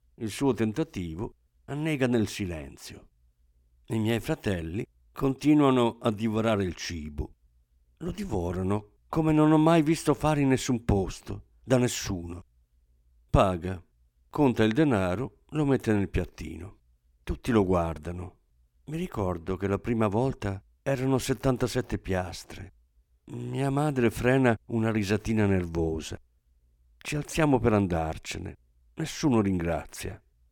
Il suo tentativo annega nel silenzio. I miei fratelli continuano a divorare il cibo. Lo divorano come non ho mai visto fare in nessun posto, da nessuno. Paga, conta il denaro, lo mette nel piattino. Tutti lo guardano. Mi ricordo che la prima volta erano 77 piastre. Mia madre frena una risatina nervosa. Ci alziamo per andarcene. Nessuno ringrazia.